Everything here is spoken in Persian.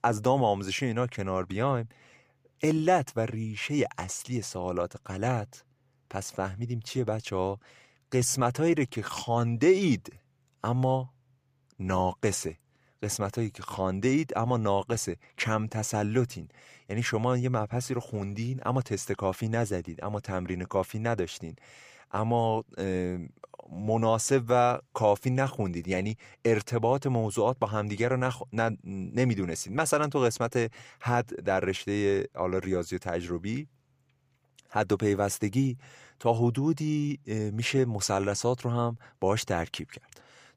از دام آموزشی اینا کنار بیایم علت و ریشه اصلی سوالات غلط پس فهمیدیم چیه بچه ها قسمتهایی رو که خوانده اید اما ناقصه قسمت هایی که خوانده اید اما ناقصه کم تسلطین یعنی شما یه مبحثی رو خوندین اما تست کافی نزدید اما تمرین کافی نداشتین اما مناسب و کافی نخوندید یعنی ارتباط موضوعات با همدیگه رو نخ... ن... نمیدونستید. مثلا تو قسمت حد در رشته ریاضی و تجربی حد و پیوستگی تا حدودی میشه مسلسات رو هم باش ترکیب کرد